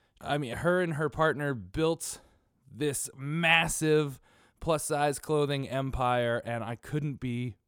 I mean, her and her partner built this massive plus-size clothing empire, and I couldn't be